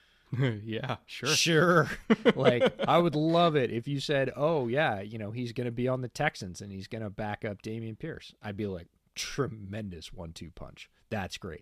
yeah, sure. Sure. Like I would love it if you said, oh, yeah, you know, he's going to be on the Texans and he's going to back up Damian Pierce. I'd be like tremendous one-two punch. That's great.